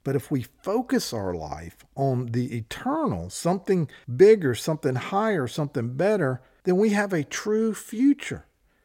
But if we focus our life on the eternal, something bigger, something higher, something better, then we have a true future.